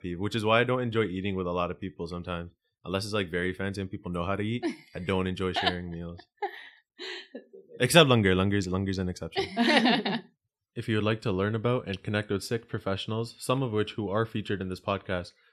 which is why I don't enjoy eating with a lot of people sometimes. Unless it's like very fancy and people know how to eat, I don't enjoy sharing meals. Except Lunger. longer is an exception. If you would like to learn about and connect with sick professionals, some of which who are featured in this podcast,